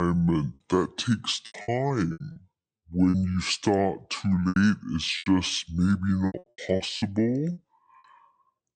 that takes time. When you start too late, it's just maybe not possible.